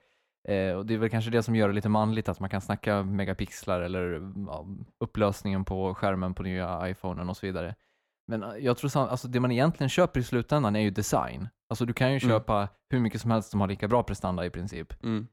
Uh, och Det är väl kanske det som gör det lite manligt, att man kan snacka megapixlar eller uh, upplösningen på skärmen på nya Iphone och så vidare. Men jag tror så, alltså, det man egentligen köper i slutändan är ju design. Alltså, du kan ju mm. köpa hur mycket som helst som har lika bra prestanda i princip. Mm.